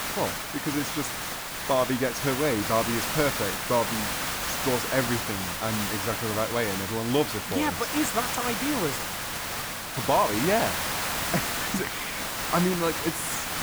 fuck. Because it's just Barbie gets her way. Barbie is perfect. Barbie stores everything and exactly the right way, and everyone loves her for yeah, it. Yeah, but is that idealism for Barbie? Yeah. I mean, like, it's